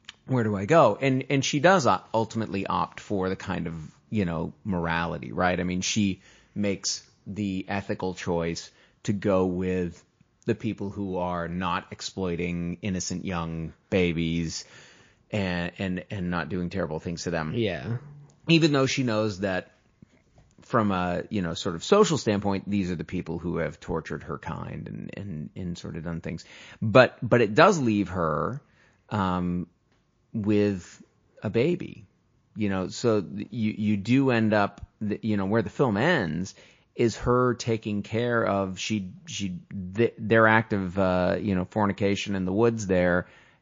Where do I go? And and she does op- ultimately opt for the kind of you know morality, right? I mean, she makes the ethical choice to go with the people who are not exploiting innocent young babies, and and and not doing terrible things to them. Yeah, even though she knows that from a you know sort of social standpoint, these are the people who have tortured her kind and and, and sort of done things. But but it does leave her. Um, with a baby you know so you, you do end up you know where the film ends is her taking care of she she the, their act of uh you know fornication in the woods there